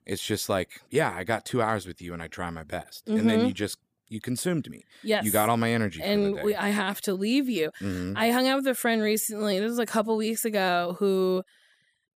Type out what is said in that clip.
It's just like, yeah, I got two hours with you, and I try my best, mm-hmm. and then you just you consumed me Yes. you got all my energy and the day. We, i have to leave you mm-hmm. i hung out with a friend recently this was a couple of weeks ago who